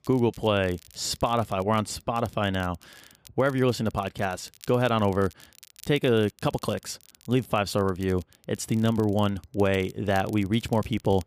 Google Play, Spotify. We're on Spotify now. Wherever you're listening to podcasts, go ahead on over, take a couple clicks. Leave a five star review. It's the number one way that we reach more people,